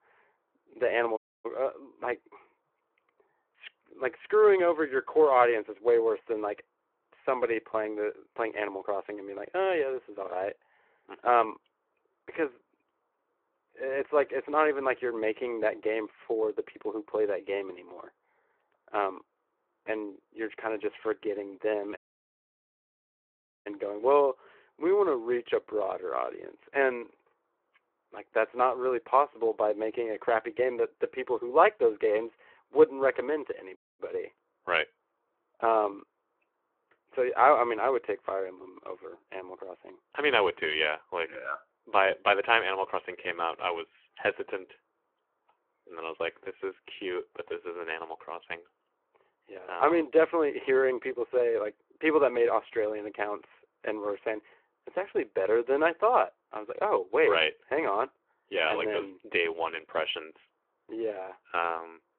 the animal uh, like sc- like screwing over your core audience is way worse than like somebody playing the playing animal crossing and be like oh yeah this is all right mm-hmm. um because it's like it's not even like you're making that game for the people who play that game anymore, Um and you're kind of just forgetting them and going, "Well, we want to reach a broader audience," and like that's not really possible by making a crappy game that the people who like those games wouldn't recommend to anybody. Right. Um. So I, I mean, I would take Fire Emblem over Animal Crossing. I mean, I would too. Yeah. Like yeah. by by the time Animal Crossing came out, I was hesitant. And then I was like, this is cute, but this is an Animal Crossing. Yeah. Um, I mean, definitely hearing people say, like, people that made Australian accounts and were saying, it's actually better than I thought. I was like, oh, wait. Right. Hang on. Yeah. And like then... those day one impressions. Yeah. Um,